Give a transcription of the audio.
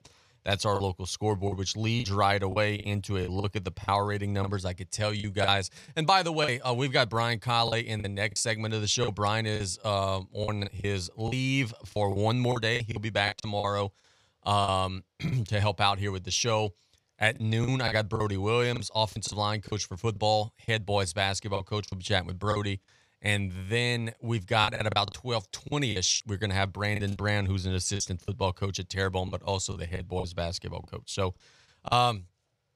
That's our local scoreboard, which leads right away into a look at the power rating numbers. I could tell you guys, and by the way, uh, we've got Brian Colley in the next segment of the show. Brian is uh, on his leave for one more day. He'll be back tomorrow um, to help out here with the show. At noon, I got Brody Williams, offensive line coach for football, head boys basketball coach. We'll be chatting with Brody. And then we've got at about 1220 ish, we're going to have Brandon Brown, who's an assistant football coach at Terrebonne, but also the head boys basketball coach. So, um,